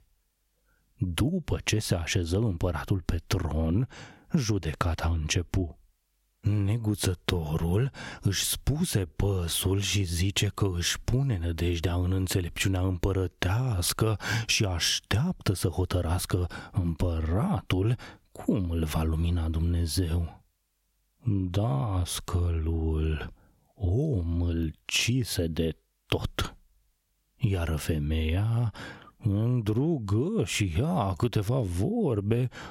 După ce se așeză împăratul pe tron, judecata a început. Neguțătorul își spuse păsul și zice că își pune nădejdea în înțelepciunea împărătească și așteaptă să hotărască împăratul cum îl va lumina Dumnezeu. Da, scălul, Omul cise de tot. Iar femeia, îndrugă și ea câteva vorbe,